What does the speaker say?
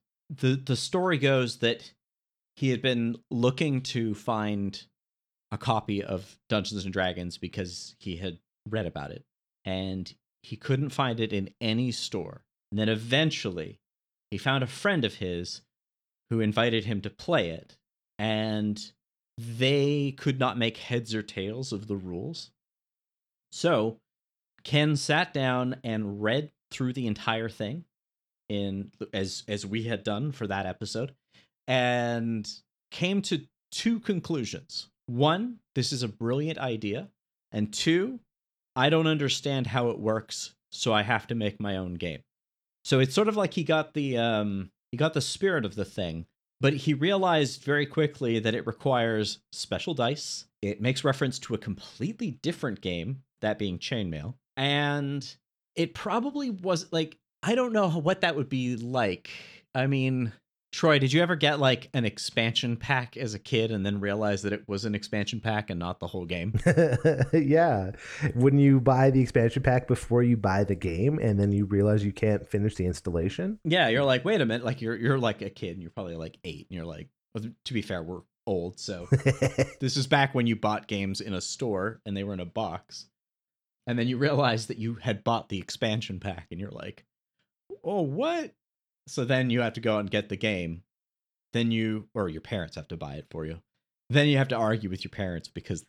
the The story goes that he had been looking to find a copy of Dungeons and Dragons because he had read about it, and he couldn't find it in any store. And then eventually, he found a friend of his who invited him to play it, and they could not make heads or tails of the rules, so. Ken sat down and read through the entire thing in as, as we had done for that episode, and came to two conclusions. One, this is a brilliant idea, and two, I don't understand how it works, so I have to make my own game. So it's sort of like he got the um, he got the spirit of the thing, but he realized very quickly that it requires special dice. It makes reference to a completely different game, that being chainmail. And it probably was like I don't know what that would be like. I mean, Troy, did you ever get like an expansion pack as a kid, and then realize that it was an expansion pack and not the whole game? yeah. Wouldn't you buy the expansion pack before you buy the game, and then you realize you can't finish the installation? Yeah, you're like, wait a minute, like you're you're like a kid, and you're probably like eight, and you're like, well, to be fair, we're old, so this is back when you bought games in a store and they were in a box. And then you realize that you had bought the expansion pack and you're like, oh, what? So then you have to go out and get the game. Then you, or your parents have to buy it for you. Then you have to argue with your parents because